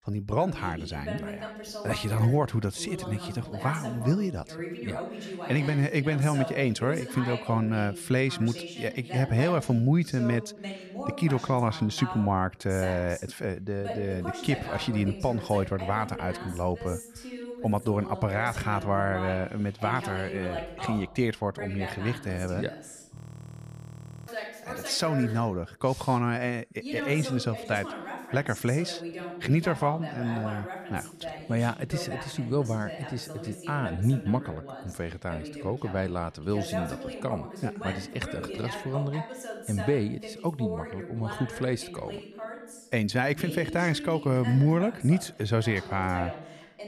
van die brandhaarden zijn. Nou ja, en dat je dan hoort hoe dat zit, en denk je toch, waarom wil je dat? Joh? Ja, en ik ben, ik ben het helemaal met je eens hoor. Ik vind ook gewoon uh, vlees moet. Ja, ik heb heel erg veel moeite met de kilo klanners in de supermarkt, uh, het, de, de, de, de kip, als je die in de pan gooit, waar het water uit komt lopen. Het door een apparaat gaat waar uh, met water uh, geïnjecteerd wordt om meer gewicht te hebben. Ja. Wat Ja, dat is zo niet nodig. Ik koop gewoon een, een, een eens in dezelfde tijd lekker vlees. Geniet ervan. En, uh, ja, ja, goed. Maar ja, het is, het is natuurlijk wel waar. Het is, het is A, niet makkelijk om vegetarisch te koken. Wij laten wel zien dat het kan. Ja. Maar het is echt een gedragsverandering. En B, het is ook niet makkelijk om een goed vlees te komen. Eens. Ja, ik vind vegetarisch koken moeilijk. Niet zozeer qua.